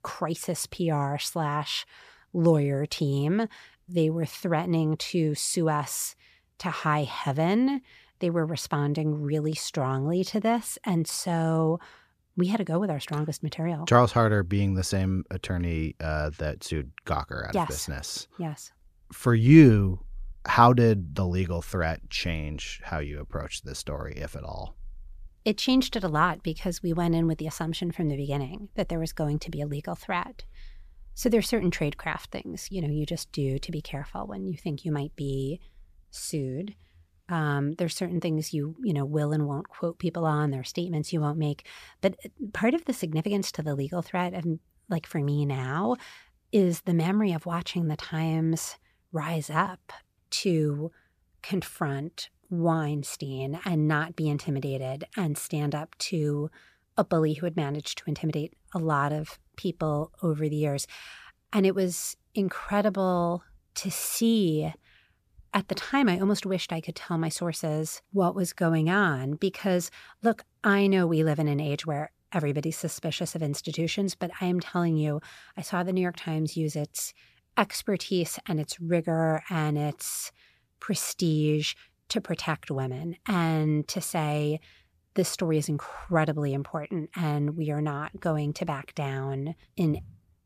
crisis PR slash. Lawyer team. They were threatening to sue us to high heaven. They were responding really strongly to this. And so we had to go with our strongest material. Charles Harder, being the same attorney uh, that sued Gawker out yes. of business. Yes. For you, how did the legal threat change how you approached this story, if at all? It changed it a lot because we went in with the assumption from the beginning that there was going to be a legal threat. So there are certain tradecraft things, you know, you just do to be careful when you think you might be sued. Um, there are certain things you, you know, will and won't quote people on. There are statements you won't make. But part of the significance to the legal threat, and like for me now, is the memory of watching the times rise up to confront Weinstein and not be intimidated and stand up to a bully who had managed to intimidate a lot of People over the years. And it was incredible to see. At the time, I almost wished I could tell my sources what was going on because, look, I know we live in an age where everybody's suspicious of institutions, but I am telling you, I saw the New York Times use its expertise and its rigor and its prestige to protect women and to say, this story is incredibly important and we are not going to back down in